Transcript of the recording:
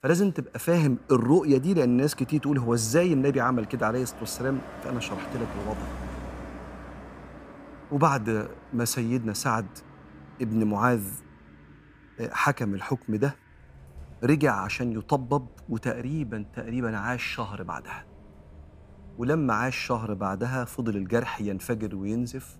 فلازم تبقى فاهم الرؤية دي لأن الناس كتير تقول هو إزاي النبي عمل كده عليه الصلاة والسلام فأنا شرحت لك الوضع وبعد ما سيدنا سعد ابن معاذ حكم الحكم ده رجع عشان يطبب وتقريبا تقريبا عاش شهر بعدها. ولما عاش شهر بعدها فضل الجرح ينفجر وينزف